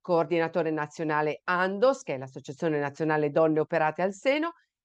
coordinatore nazionale Andos, che è l'associazione nazionale donne operate al seno,